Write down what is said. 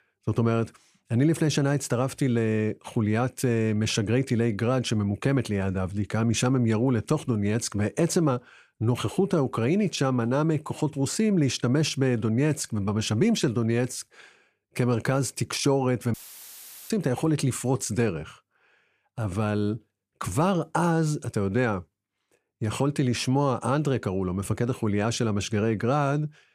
זאת אומרת, אני לפני שנה הצטרפתי לחוליית משגרי טילי גראד שממוקמת ליד אבדיקה, משם הם ירו לתוך דוניצק, נוכחות האוקראינית שם מנעה מכוחות רוסים להשתמש בדונייצק ובמשאבים של דונייצק כמרכז תקשורת ומנעו מהרוסים את היכולת לפרוץ דרך. אבל כבר אז, אתה יודע, יכולתי לשמוע אנדרי קראו לו, מפקד החולייה של המשגרי גראד,